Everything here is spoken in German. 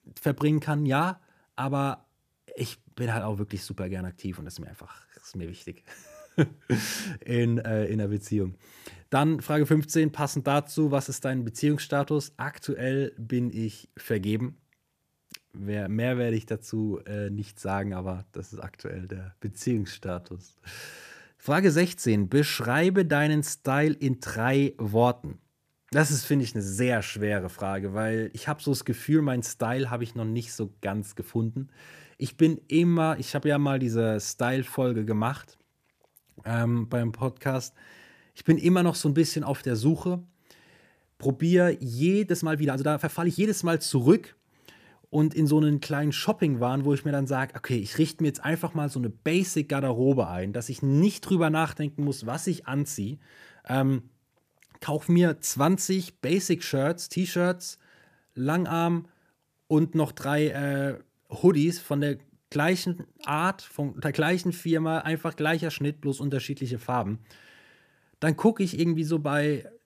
verbringen kann, ja. Aber ich bin halt auch wirklich super gern aktiv und das ist mir einfach ist mir wichtig. In, äh, in der Beziehung. Dann Frage 15: Passend dazu, was ist dein Beziehungsstatus? Aktuell bin ich vergeben. Mehr werde ich dazu äh, nicht sagen, aber das ist aktuell der Beziehungsstatus. Frage 16. Beschreibe deinen Style in drei Worten. Das ist, finde ich, eine sehr schwere Frage, weil ich habe so das Gefühl, meinen Style habe ich noch nicht so ganz gefunden. Ich bin immer, ich habe ja mal diese Style-Folge gemacht. Ähm, beim Podcast. Ich bin immer noch so ein bisschen auf der Suche, probiere jedes Mal wieder. Also, da verfalle ich jedes Mal zurück und in so einen kleinen Shopping-Wahn, wo ich mir dann sage: Okay, ich richte mir jetzt einfach mal so eine Basic-Garderobe ein, dass ich nicht drüber nachdenken muss, was ich anziehe. Ähm, Kaufe mir 20 Basic-Shirts, T-Shirts, Langarm und noch drei äh, Hoodies von der. Gleichen Art von der gleichen Firma, einfach gleicher Schnitt, bloß unterschiedliche Farben. Dann gucke ich irgendwie so bei